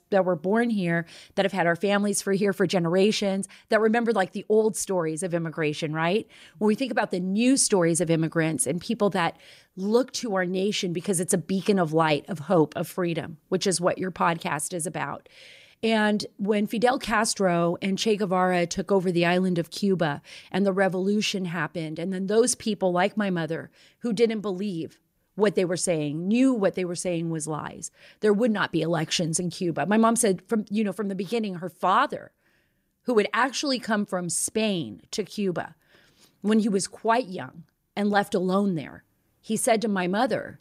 that were born here that have had our families for here for generations that remember like the old stories of immigration right when we think about the new stories of immigrants and people that look to our nation because it's a beacon of light of hope of freedom which is what your podcast is about and when fidel castro and che guevara took over the island of cuba and the revolution happened and then those people like my mother who didn't believe what they were saying knew what they were saying was lies. There would not be elections in Cuba. My mom said, from you know from the beginning, her father, who had actually come from Spain to Cuba when he was quite young and left alone there, he said to my mother,